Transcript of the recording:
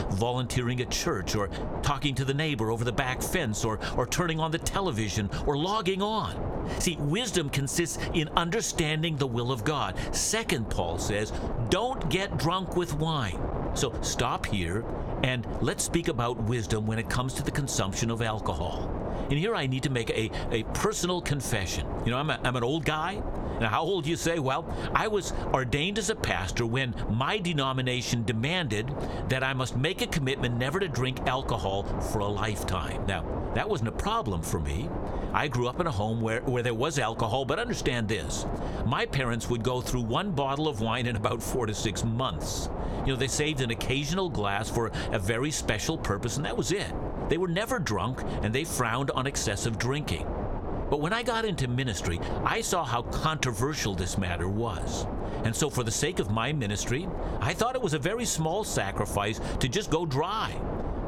volunteering at church or talking to the neighbor over the back fence or, or turning on the television or logging on? See, wisdom consists in understanding the will of God. Second, Paul says, don't get drunk with wine. So stop here and let's speak about wisdom when it comes to the consumption of alcohol. And here I need to make a, a personal confession. You know, I'm, a, I'm an old guy. Now, how old do you say? Well, I was ordained as a pastor when my denomination demanded that I must make a commitment never to drink alcohol for a lifetime. Now, that wasn't a problem for me. I grew up in a home where, where there was alcohol, but understand this. My parents would go through one bottle of wine in about four to six months. You know, they saved an occasional glass for a very special purpose, and that was it. They were never drunk, and they frowned on excessive drinking but when i got into ministry i saw how controversial this matter was and so for the sake of my ministry i thought it was a very small sacrifice to just go dry